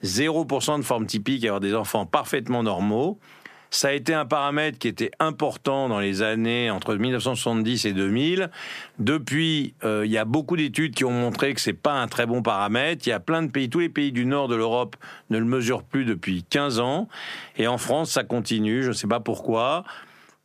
0% de formes typiques avoir des enfants parfaitement normaux. Ça a été un paramètre qui était important dans les années entre 1970 et 2000. Depuis, euh, il y a beaucoup d'études qui ont montré que ce n'est pas un très bon paramètre. Il y a plein de pays, tous les pays du nord de l'Europe ne le mesurent plus depuis 15 ans. Et en France, ça continue, je ne sais pas pourquoi.